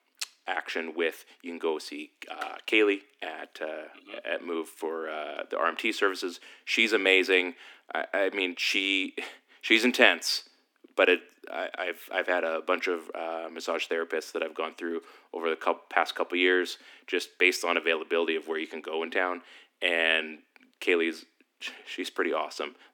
action with, you can go see uh, Kaylee at uh, at Move for uh, the RMT services. She's amazing. I, I mean, she she's intense. But it, I, I've I've had a bunch of uh, massage therapists that I've gone through over the couple, past couple years, just based on availability of where you can go in town, and Kaylee's. She's pretty awesome.